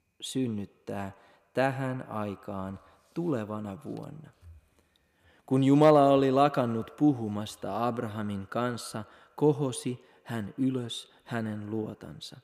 synnyttää tähän aikaan tulevana vuonna. Kun Jumala oli lakannut puhumasta Abrahamin kanssa, kohosi hän ylös hänen luotansa.